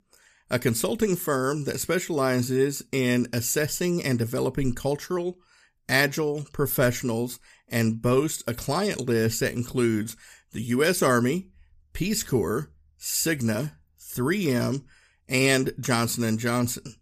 a consulting firm that specializes in assessing and developing cultural agile professionals and boasts a client list that includes the U.S. Army, Peace Corps, Cigna, 3M, and Johnson and Johnson.